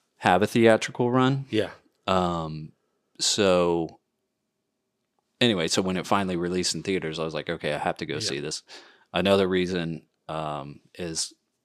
have a theatrical run. Yeah. Um, so anyway, so when it finally released in theaters, I was like, okay, I have to go yeah. see this. Another reason um, is